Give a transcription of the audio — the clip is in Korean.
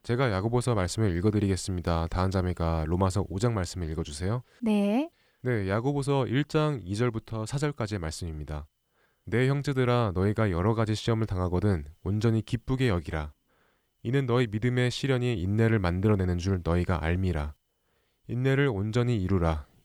제가 야구보서 말씀을 읽어드리겠습니다. 다한 자매가 로마서 5장 말씀을 읽어주세요. 네. 네, 야구보서 1장 2절부터 4절까지의 말씀입니다. 네, 형제들아 너희가 여러 가지 시험을 당하거든 온전히 기쁘게 여기라. 이는 너희 믿음의 시련이 인내를 만들어내는 줄 너희가 알미라. 인내를 온전히 이루라.